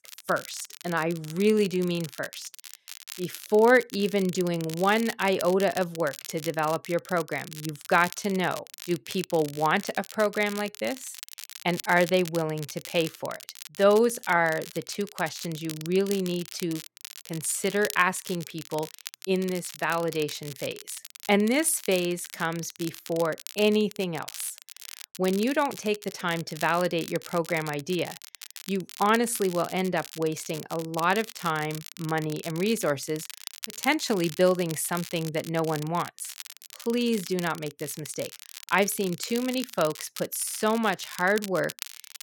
first. And I really do mean first. Before even doing one iota of work to develop your program, you've got to know do people want a program like this? And are they willing to pay for it? Those are the two questions you really need to consider asking people in this validation phase. And this phase comes before anything else. When you don't take the time to validate your program idea, you honestly will end up wasting a lot of time, money, and resources, potentially building something that no one wants. Please do not make this mistake. I've seen too many folks put so much hard work